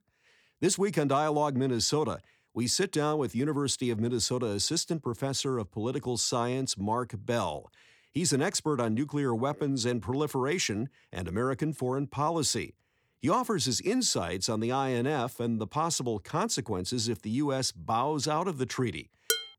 This week on Dialogue Minnesota, we sit down with University of Minnesota Assistant Professor of Political Science Mark Bell. He's an expert on nuclear weapons and proliferation and American foreign policy. He offers his insights on the INF and the possible consequences if the U.S. bows out of the treaty.